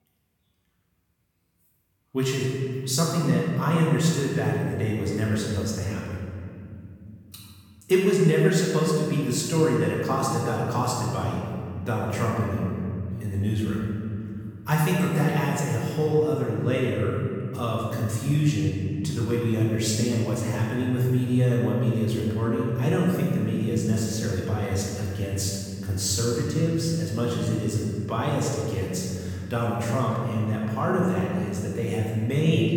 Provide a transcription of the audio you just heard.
which is something mm-hmm. that I understood back in the day was never supposed to happen. It was never supposed to be the story that Acosta got accosted by Donald Trump in the In the newsroom. I think that that adds a whole other layer of confusion to the way we understand what's happening with media and what media is reporting. I don't think the media is necessarily biased against conservatives as much as it is biased against Donald Trump. And that part of that is that they have made